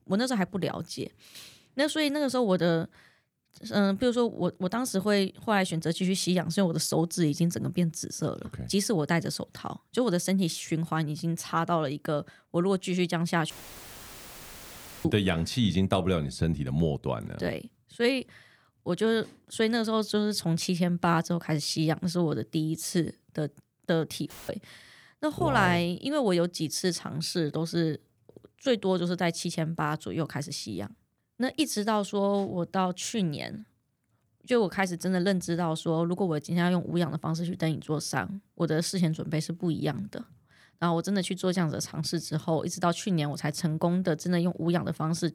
我那时候还不了解，那所以那个时候我的。嗯，比如说我，我当时会后来选择继续吸氧，所以我的手指已经整个变紫色了。Okay. 即使我戴着手套，就我的身体循环已经差到了一个，我如果继续降下去度。对，氧气已经到不了你身体的末端了。对，所以我就，所以那时候就是从七千八之后开始吸氧，那是我的第一次的的体会。那后来，wow. 因为我有几次尝试，都是最多就是在七千八左右开始吸氧。那一直到说，我到去年，就我开始真的认知到说，如果我今天要用无氧的方式去登一座山，我的事前准备是不一样的。然后我真的去做这样子的尝试之后，一直到去年，我才成功的真的用无氧的方式